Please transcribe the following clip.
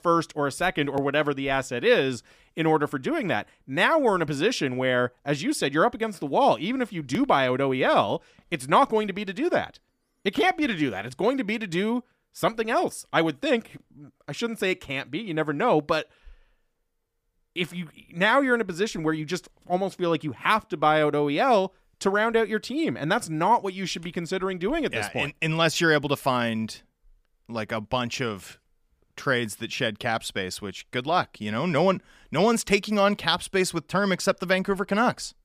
first or a second or whatever the asset is in order for doing that. Now we're in a position where, as you said, you're up against the wall. Even if you do buy out OEL, it's not going to be to do that. It can't be to do that. It's going to be to do something else. I would think, I shouldn't say it can't be, you never know. But if you now you're in a position where you just almost feel like you have to buy out OEL. To round out your team, and that's not what you should be considering doing at yeah, this point, in, unless you're able to find like a bunch of trades that shed cap space. Which, good luck, you know, no one, no one's taking on cap space with term except the Vancouver Canucks.